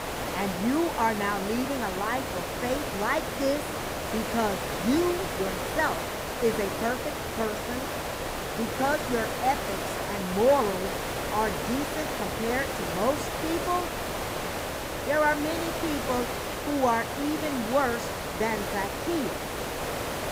and you are now leading a life of faith like this because you yourself is a perfect person because your ethics and morals are decent compared to most people? There are many people who are even worse than Zacchaeus,